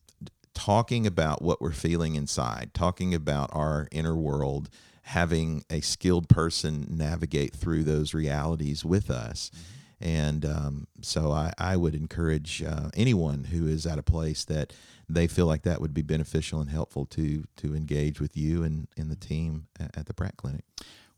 talking about what we're feeling inside talking about our inner world Having a skilled person navigate through those realities with us, and um, so I, I would encourage uh, anyone who is at a place that they feel like that would be beneficial and helpful to to engage with you and, and the team at, at the Pratt Clinic.